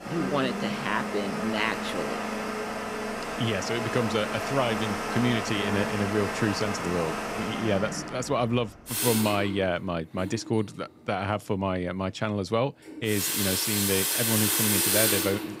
You want it to happen naturally. Yeah, so it becomes a, a thriving community in a, in a real true sense of the world. Yeah, that's that's what I've loved from my uh, my my Discord that, that I have for my uh, my channel as well is you know seeing the everyone who's coming into there they've